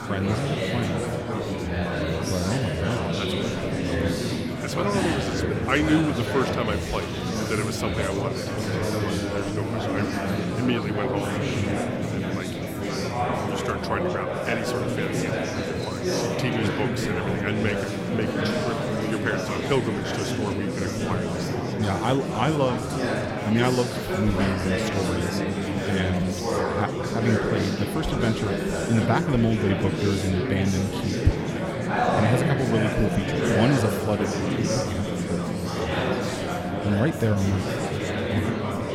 friends, and you're playing. But oh my gosh, that's where it ends. Yeah, yeah. So I don't know. If there was a. Sp- I knew the first time I played that it was something I wanted to continue playing. There's no question. I immediately went home, mm-hmm. and like. You start trying to grab any sort of fantasy element you can find—TVs, t- yeah. books, and everything—and make it make a trip with your parents a pilgrimage to a store where you can acquire these things. Yeah, I I loved. I mean, I loved movies and stories, and ha- having played the first adventure in the back of the Moldvay book, there is an abandoned keep, and it has a couple really cool features. One is a flooded room that you have to figure out how you're going to cross. And right there, I'm like, "Well, how